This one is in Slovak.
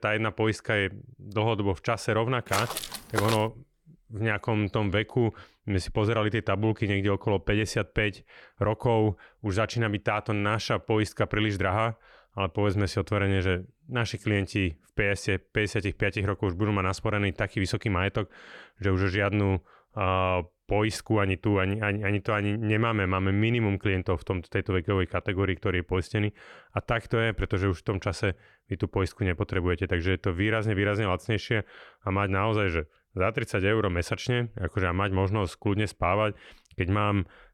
tá jedna poistka je dlhodobo v čase rovnaká, tak ono v nejakom tom veku, sme si pozerali tie tabulky niekde okolo 55 rokov, už začína byť táto naša poistka príliš drahá, ale povedzme si otvorene, že naši klienti v PS 55 rokov už budú mať nasporený taký vysoký majetok, že už žiadnu poisku uh, poistku ani tu, ani, ani, ani, to ani nemáme. Máme minimum klientov v tomto, tejto vekovej kategórii, ktorý je poistený. A tak to je, pretože už v tom čase vy tú poistku nepotrebujete. Takže je to výrazne, výrazne lacnejšie a mať naozaj, že za 30 euro mesačne, akože mať možnosť kľudne spávať, keď mám,